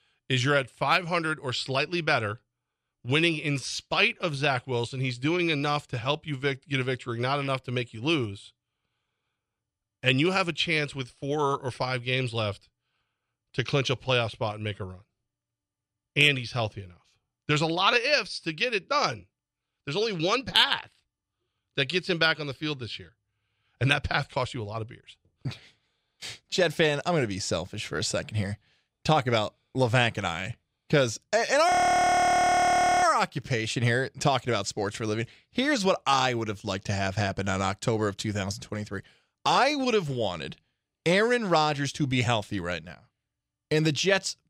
is you're at 500 or slightly better, winning in spite of Zach Wilson. He's doing enough to help you vict- get a victory, not enough to make you lose, and you have a chance with four or five games left to clinch a playoff spot and make a run. And he's healthy enough. There's a lot of ifs to get it done. There's only one path that gets him back on the field this year. And that path costs you a lot of beers. Jet fan, I'm going to be selfish for a second here. Talk about LeVac and I. Because in our occupation here, talking about sports for a living, here's what I would have liked to have happened on October of 2023. I would have wanted Aaron Rodgers to be healthy right now and the Jets